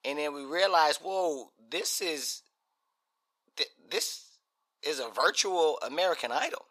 and then we realized, whoa, this is. This is a virtual American Idol.